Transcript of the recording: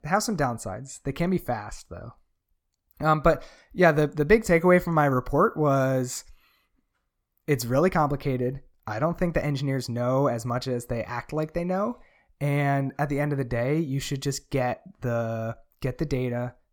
have some downsides they can be fast though um, but yeah the the big takeaway from my report was it's really complicated i don't think the engineers know as much as they act like they know and at the end of the day you should just get the get the data